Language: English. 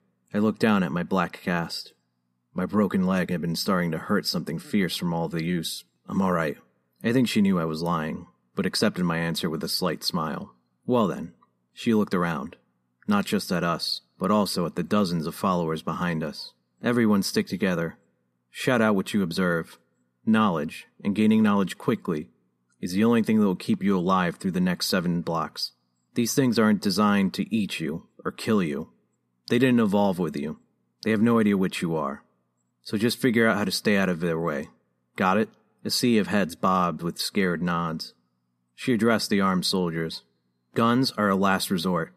I looked down at my black cast. My broken leg had been starting to hurt something fierce from all the use. I'm alright. I think she knew I was lying, but accepted my answer with a slight smile. Well then. She looked around. Not just at us, but also at the dozens of followers behind us. Everyone stick together. Shout out what you observe. Knowledge, and gaining knowledge quickly, is the only thing that will keep you alive through the next seven blocks. These things aren't designed to eat you or kill you. They didn't evolve with you. They have no idea what you are. So just figure out how to stay out of their way. Got it? A sea of heads bobbed with scared nods. She addressed the armed soldiers. Guns are a last resort.